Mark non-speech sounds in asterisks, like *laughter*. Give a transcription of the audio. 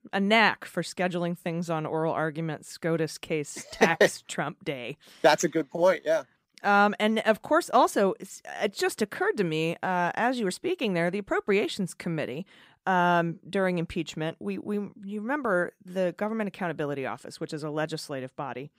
a knack for scheduling things on oral arguments. SCOTUS case tax *laughs* Trump day. That's a good point. Yeah. Um, and of course, also, it just occurred to me uh, as you were speaking there, the Appropriations Committee um, during impeachment, we, we you remember the Government Accountability Office, which is a legislative body,